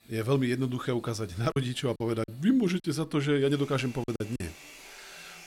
je veľmi jednoduché ukázať na rodičov a povedať, vy môžete za to, že ja nedokážem povedať nie.